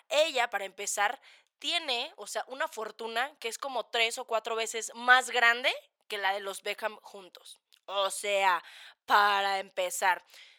Ella, para empezar, tiene, o sea, una fortuna que es como tres o cuatro veces más grande que la de los Beckham juntos. O sea, para empezar.